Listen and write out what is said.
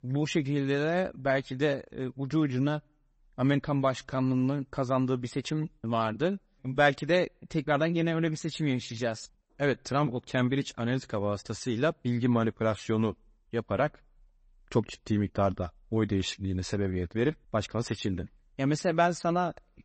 bu şekilde de belki de ucu ucuna Amerikan başkanlığının kazandığı bir seçim vardı. Belki de tekrardan yine öyle bir seçim yaşayacağız. Evet Trump o Cambridge Analytica vasıtasıyla bilgi manipülasyonu yaparak çok ciddi miktarda oy değişikliğine sebebiyet verip başkan seçildi. Ya mesela ben sana